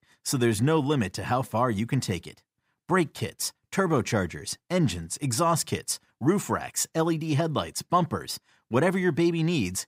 so there's no limit to how far you can take it. Brake kits, turbochargers, engines, exhaust kits, roof racks, LED headlights, bumpers, whatever your baby needs,